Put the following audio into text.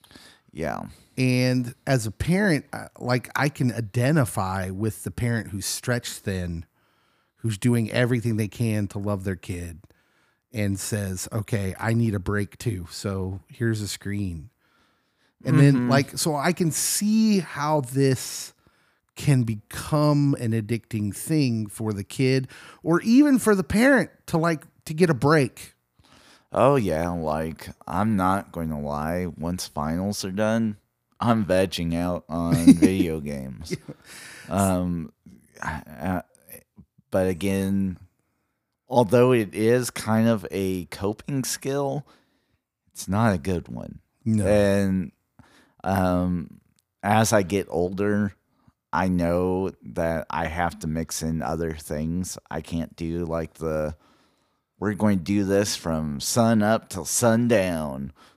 Yeah. And as a parent, like, I can identify with the parent who's stretched thin, who's doing everything they can to love their kid and says okay I need a break too so here's a screen and mm-hmm. then like so I can see how this can become an addicting thing for the kid or even for the parent to like to get a break oh yeah like I'm not going to lie once finals are done I'm vegging out on video games yeah. um but again Although it is kind of a coping skill, it's not a good one. No. And um, as I get older, I know that I have to mix in other things. I can't do like the, we're going to do this from sun up till sundown